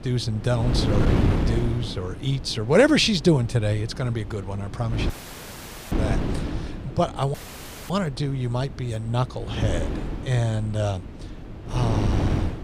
do's and don'ts or do's or eats or whatever she's doing today. It's going to be a good one, I promise you that. But I want to do you might be a knucklehead and. Uh, um,